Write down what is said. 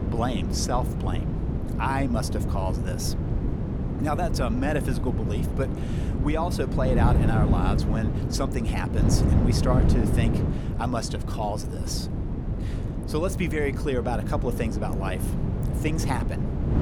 blame, self blame. I must have caused this. Now, that's a metaphysical belief, but we also play it out in our lives when something happens and we start to think, I must have caused this. So let's be very clear about a couple of things about life things happen.